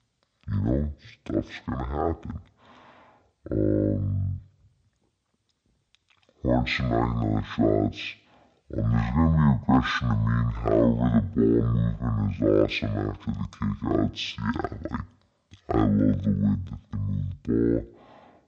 you know, stuff's going to happen. Um, hornson knocking down the shots. Um, there's going to be aggression to mean, however, the ball movement is awesome after the kickouts. Yeah. Like I love the way that they move the ball.